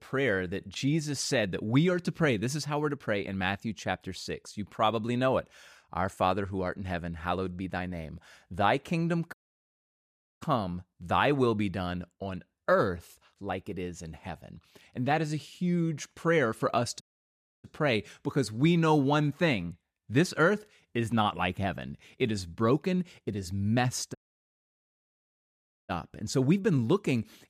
prayer that Jesus said that we are to pray. This is how we're to pray in Matthew chapter 6. You probably know it. Our Father who art in heaven, hallowed be thy name. Thy kingdom come, thy will be done on earth like it is in heaven. And that is a huge prayer for us to pray because we know one thing. This earth is not like heaven. It is broken. It is messed up. And so we've been looking